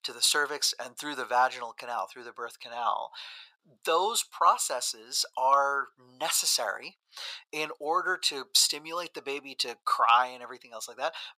to the cervix and through the vaginal canal through the birth canal, those processes are necessary in order to stimulate the baby to cry and everything else like that